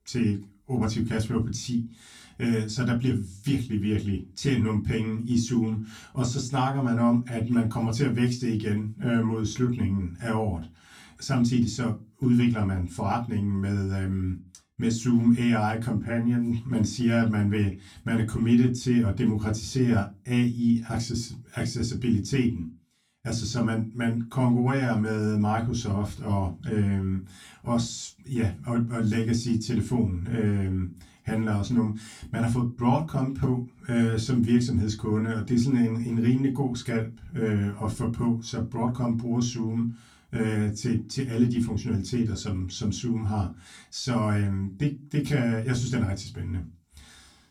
til operativ på Så der bliver virkelig, virkelig tjent nogle penge i Zoom. Og så snakker man om, at man kommer til at vækste igen mod slutningen af året. Samtidig så udvikler man forretningen med, med Zoom AI Companion. Man siger, at man, vil, man er committed til at demokratisere AI-accessibiliteten. Altså så man man konkurrerer med Microsoft og øh, også ja og og lægger telefon øh, handler også om man har fået Broadcom på øh, som virksomhedskunde og det er sådan en en rimelig god skalp øh, at få på så Broadcom bruger Zoom øh, til, til alle de funktionaliteter som, som Zoom har så øh, det, det kan jeg synes den er rigtig spændende